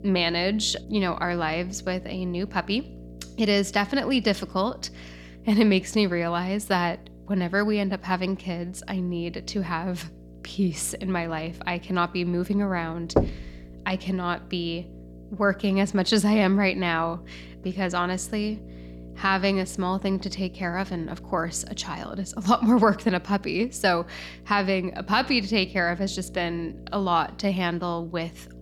manage, you know, our lives with a new puppy. It is definitely difficult. And it makes me realize that whenever we end up having kids, I need to have peace in my life. I cannot be moving around. I cannot be working as much as I am right now. Because honestly, having a small thing to take care of, and of course, a child is a lot more work than a puppy. So having a puppy to take care of has just been a lot to handle with